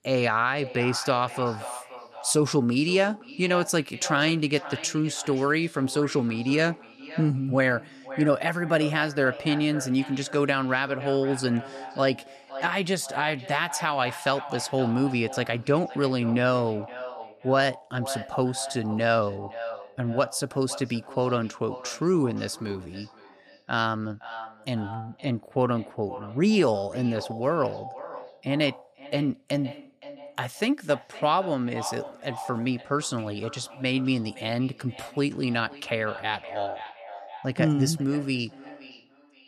AI based off of social media. You know, it's like trying to get the true story from social media. Mm-hmm. Where, you know, everybody has their opinions and you can just go down rabbit holes and like I just I that's how I felt this whole movie. It's like I don't really know what I'm supposed to know and what's supposed to be quote unquote true in this movie, um and and quote unquote real in this world. And it and and I think the problem is it and for me personally, it just made me in the end completely not care at all. Like mm-hmm. I, this movie,